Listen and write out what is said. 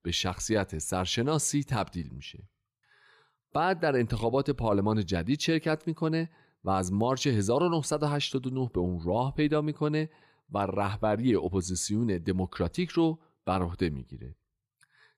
به شخصیت سرشناسی تبدیل میشه. بعد در انتخابات پارلمان جدید شرکت میکنه و از مارچ 1989 به اون راه پیدا میکنه و رهبری اپوزیسیون دموکراتیک رو بر عهده میگیره.